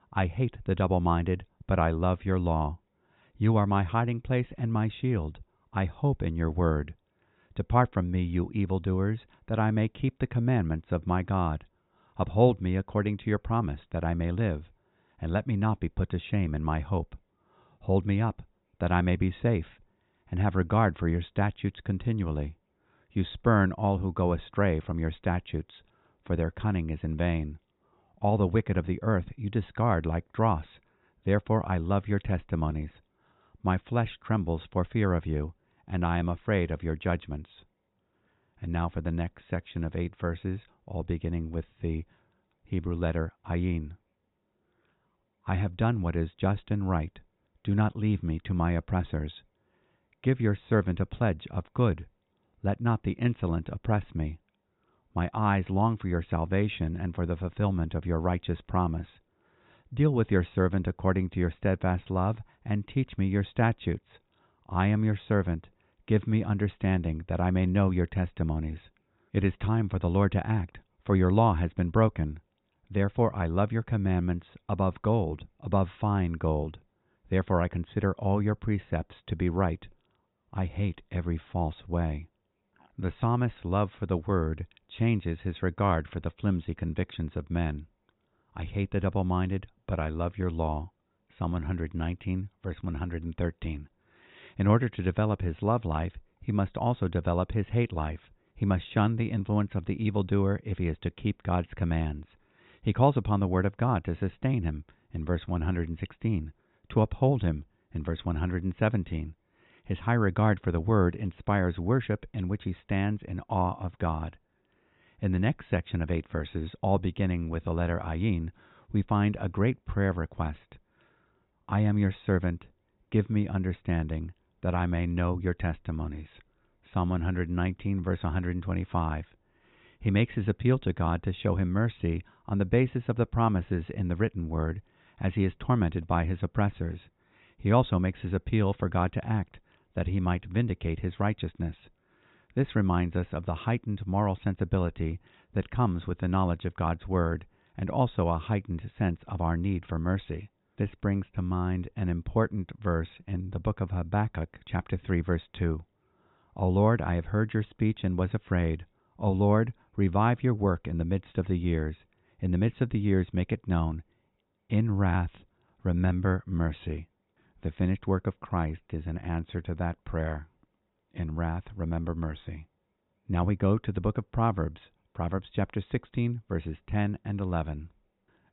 I hate the double minded, but I love your law. You are my hiding place and my shield. I hope in your word. Depart from me, you evil-doers, that I may keep the commandments of my God, uphold me according to your promise that I may live, and let me not be put to shame in my hope. Hold me up, that I may be safe, and have regard for your statutes continually. You spurn all who go astray from your statutes, for their cunning is in vain. All the wicked of the earth you discard like dross, therefore I love your testimonies. My flesh trembles for fear of you, and I am afraid of your judgments. And now for the next section of eight verses, all beginning with the Hebrew letter Ayin. I have done what is just and right. Do not leave me to my oppressors. Give your servant a pledge of good. Let not the insolent oppress me. My eyes long for your salvation and for the fulfillment of your righteous promise. Deal with your servant according to your steadfast love and teach me your statutes. I am your servant. Give me understanding that I may know your testimonies. It is time for the Lord to act, for your law has been broken. Therefore, I love your commandments above gold, above fine gold. Therefore, I consider all your precepts to be right. I hate every false way. The psalmist's love for the word changes his regard for the flimsy convictions of men. I hate the double minded, but I love your law. Psalm 119, verse 113. In order to develop his love life, he must also develop his hate life. He must shun the influence of the evildoer if he is to keep God's commands. He calls upon the Word of God to sustain him, in verse 116, to uphold him, in verse 117. His high regard for the Word inspires worship in which he stands in awe of God. In the next section of eight verses, all beginning with the letter Ayin, we find a great prayer request I am your servant, give me understanding that I may know your testimonies. Psalm 119, verse 125 He makes his appeal to God to show him mercy on the basis of the promises in the written word as he is tormented by his oppressors. He also makes his appeal for God to act that he might vindicate his righteousness. This reminds us of the heightened moral sensibility that comes with the knowledge of God's word and also a heightened sense of our need for mercy. This brings to mind an important verse in the book of Habakkuk, chapter 3, verse 2. O Lord, I have heard your speech and was afraid. O Lord, revive your work in the midst of the years. In the midst of the years, make it known. In wrath, remember mercy. The finished work of Christ is an answer to that prayer. In wrath, remember mercy. Now we go to the book of Proverbs, Proverbs chapter 16, verses 10 and 11.